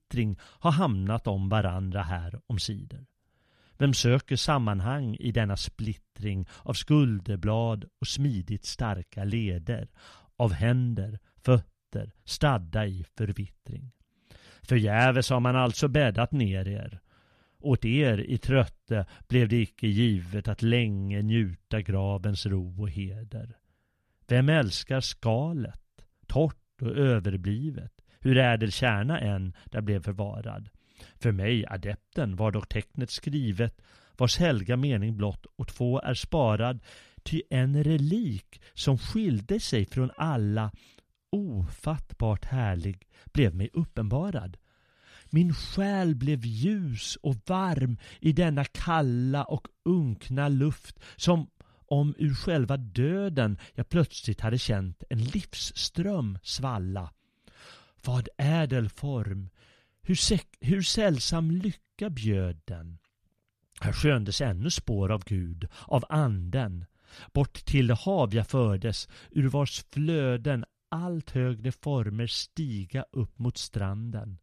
har hamnat om varandra här omsider vem söker sammanhang i denna splittring av skulderblad och smidigt starka leder av händer, fötter stadda i förvittring förgäves har man alltså bäddat ner er och er i trötte blev det icke givet att länge njuta gravens ro och heder vem älskar skalet och överblivet, hur är det kärna än där blev förvarad. För mig, adepten, var dock tecknet skrivet, vars helga mening blott, och två är sparad, till en relik, som skilde sig från alla, ofattbart härlig, blev mig uppenbarad. Min själ blev ljus och varm i denna kalla och unkna luft, som om ur själva döden jag plötsligt hade känt en livsström svalla. Vad ädel form, hur, säk- hur sällsam lycka bjöd den. Här sköndes ännu spår av Gud, av anden, bort till det hav jag fördes ur vars flöden allt högre former stiga upp mot stranden.